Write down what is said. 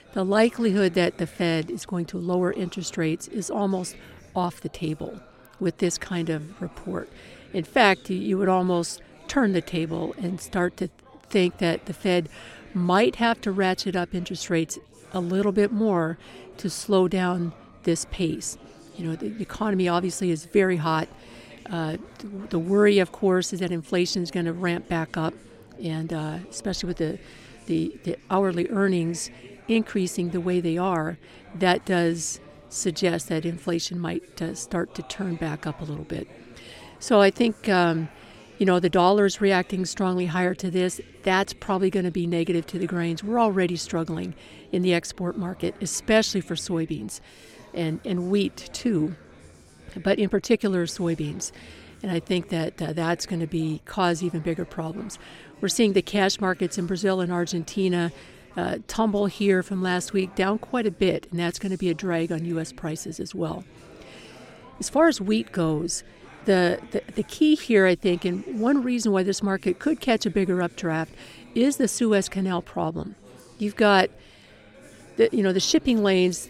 the likelihood that the Fed is going to lower interest rates is almost off the table with this kind of report. In fact, you would almost turn the table and start to think that the Fed might have to ratchet up interest rates a little bit more to slow down this pace. You know, the, the economy obviously is very hot. Uh, the, the worry, of course, is that inflation is going to ramp back up. And uh, especially with the, the, the hourly earnings increasing the way they are, that does suggest that inflation might uh, start to turn back up a little bit. So I think, um, you know, the dollar reacting strongly higher to this. That's probably going to be negative to the grains. We're already struggling in the export market, especially for soybeans and, and wheat, too. But in particular, soybeans, and I think that uh, that's going to be cause even bigger problems. We're seeing the cash markets in Brazil and Argentina uh, tumble here from last week down quite a bit, and that's going to be a drag on U.S. prices as well. As far as wheat goes, the, the the key here, I think, and one reason why this market could catch a bigger updraft, is the Suez Canal problem. You've got the you know the shipping lanes,